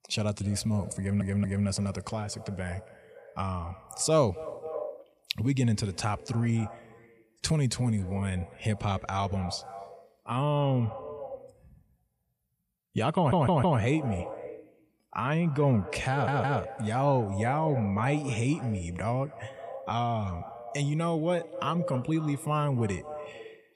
shout out to D smoke for giving us another classic to bang. Um, so, we get into the top three 2021 hip hop albums. Um, y'all gonna hate me. I ain't going to cap y'all. Y'all might hate me, dog. Um, and you know what? I'm completely fine with it.